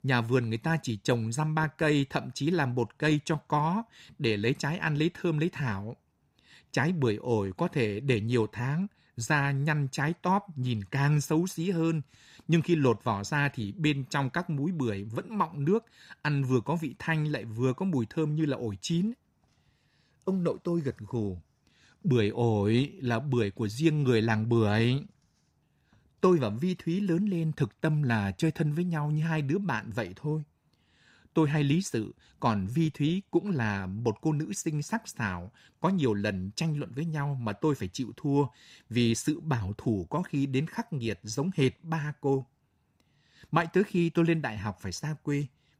nhà vườn người ta chỉ trồng răm ba cây, thậm chí làm một cây cho có, để lấy trái ăn lấy thơm lấy thảo. Trái bưởi ổi có thể để nhiều tháng, da nhăn trái tóp nhìn càng xấu xí hơn, nhưng khi lột vỏ ra thì bên trong các múi bưởi vẫn mọng nước, ăn vừa có vị thanh lại vừa có mùi thơm như là ổi chín. Ông nội tôi gật gù. Bưởi ổi là bưởi của riêng người làng bưởi tôi và vi thúy lớn lên thực tâm là chơi thân với nhau như hai đứa bạn vậy thôi tôi hay lý sự còn vi thúy cũng là một cô nữ sinh sắc sảo có nhiều lần tranh luận với nhau mà tôi phải chịu thua vì sự bảo thủ có khi đến khắc nghiệt giống hệt ba cô mãi tới khi tôi lên đại học phải xa quê